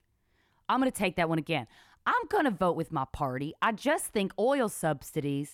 I'm going to take that one again. I'm going to vote with my party. I just think oil subsidies